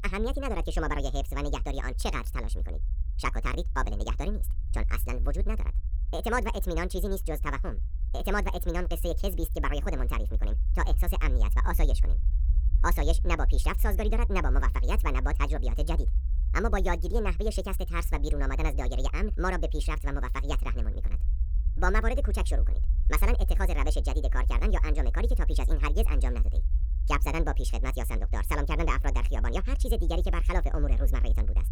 اهمیتی ندارد که شما برای حفظ و نگهداری آن چقدر تلاش می کنید. شک و تردید قابل نگهداری نیست چون اصلا وجود ندارد. اعتماد و اطمینان چیزی نیست جز توهم. اعتماد و اطمینان قصه کذبی است که برای خودمان تعریف می کنیم تا احساس امنیت و آسایش کنیم. آسایش نه با پیشرفت سازگاری دارد نه با موفقیت و نه با تجربیات جدید اما با یادگیری نحوه شکست ترس و بیرون آمدن از دایره امن ما را به پیشرفت و موفقیت رهنمون می کند. با موارد کوچک شروع کنید. مثلا اتخاذ روش جدید کار کردن یا انجام کاری که تا پیش از این هرگز انجام ندادید. گپ زدن با پیشخدمت یا صندوقدار سلام کردن به افراد در خیابان یا هر چیز دیگری که برخلاف امور روزمرهتان بوده